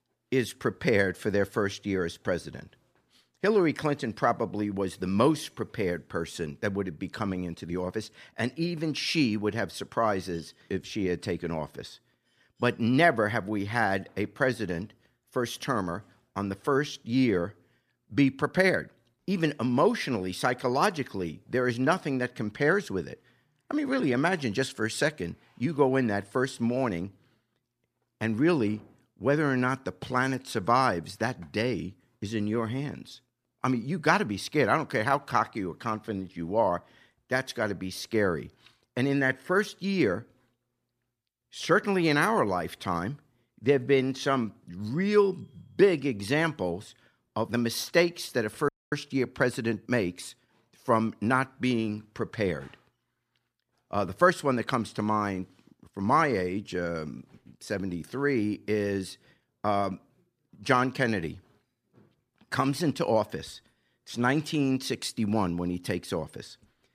is prepared for their first year as president. Hillary Clinton probably was the most prepared person that would be coming into the office, and even she would have surprises if she had taken office. But never have we had a president, first-termer, on the first year be prepared. Even emotionally, psychologically, there is nothing that compares with it. I mean, really, imagine just for a second, you go in that first morning, and really, whether or not the planet survives that day is in your hands. I mean, you've got to be scared. I don't care how cocky or confident you are, that's got to be scary. And in that first year, certainly in our lifetime, there have been some real big examples of the mistakes that a first year president makes from not being prepared. Uh, the first one that comes to mind from my age, um, 73, is um, John Kennedy comes into office. It's 1961 when he takes office.